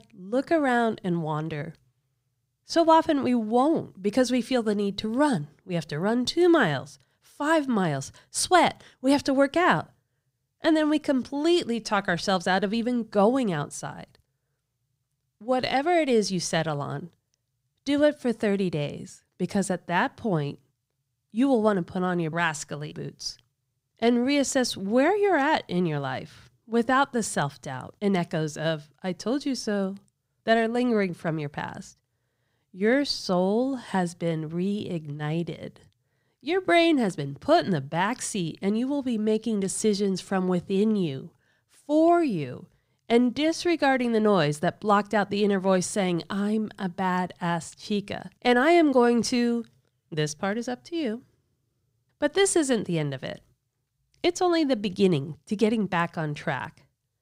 look around, and wander. So often we won't because we feel the need to run. We have to run two miles, five miles, sweat, we have to work out. And then we completely talk ourselves out of even going outside. Whatever it is you settle on, do it for 30 days because at that point you will want to put on your rascally boots and reassess where you're at in your life. Without the self doubt and echoes of, I told you so, that are lingering from your past. Your soul has been reignited. Your brain has been put in the backseat, and you will be making decisions from within you, for you, and disregarding the noise that blocked out the inner voice saying, I'm a badass chica, and I am going to, this part is up to you. But this isn't the end of it. It's only the beginning to getting back on track,